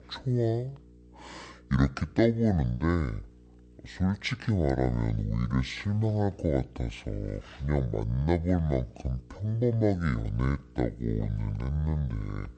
좋아 이렇게 떠보는데. 솔직히 말하면 오히려 실망할 것 같아서 그냥 만나볼 만큼 평범하게 연애했다고는 했는데